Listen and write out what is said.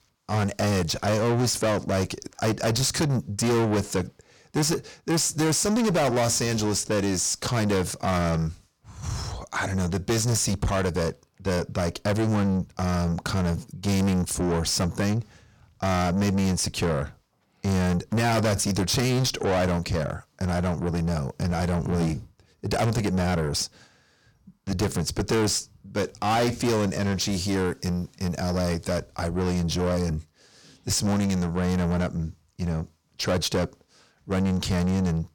on edge i always felt like I, I just couldn't deal with the there's a there's there's something about los angeles that is kind of um i don't know the businessy part of it that like everyone um kind of gaming for something uh made me insecure and now that's either changed or i don't care and i don't really know and i don't really i don't think it matters the difference but there's but I feel an energy here in, in LA that I really enjoy. And this morning in the rain, I went up and, you know, trudged up Runyon Canyon and